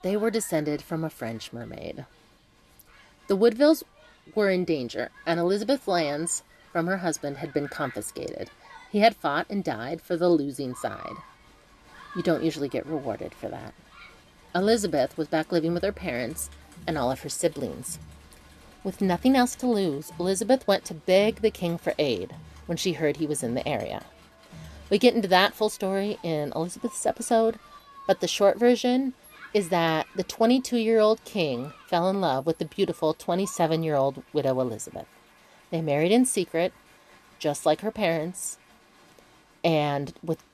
they were descended from a french mermaid the woodvilles were in danger and elizabeth lands from her husband had been confiscated he had fought and died for the losing side you don't usually get rewarded for that. elizabeth was back living with her parents and all of her siblings with nothing else to lose elizabeth went to beg the king for aid when she heard he was in the area. We get into that full story in Elizabeth's episode, but the short version is that the 22-year-old king fell in love with the beautiful 27-year-old widow Elizabeth. They married in secret, just like her parents, and with